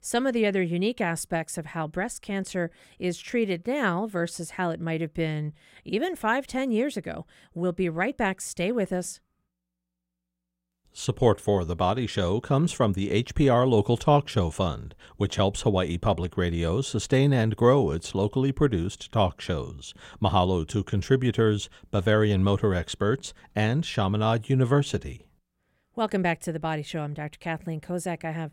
some of the other unique aspects of how breast cancer is treated now versus how it might have been even five, 10 years ago. We'll be right back. Stay with us. Support for the body show comes from the HPR Local Talk Show Fund, which helps Hawaii Public Radio sustain and grow its locally produced talk shows. Mahalo to contributors Bavarian Motor Experts and Shamanad University. Welcome back to the Body Show. I'm Dr. Kathleen Kozak. I have